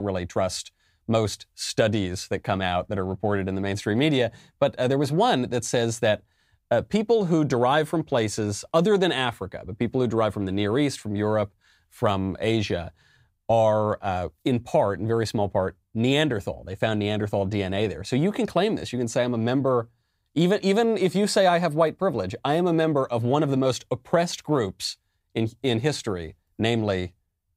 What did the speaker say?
really trust most studies that come out that are reported in the mainstream media, but uh, there was one that says that uh, people who derive from places other than Africa, but people who derive from the Near East, from Europe, from Asia, are uh, in part, in very small part, Neanderthal. They found Neanderthal DNA there. So you can claim this. You can say I'm a member, even, even if you say I have white privilege, I am a member of one of the most oppressed groups in, in history, namely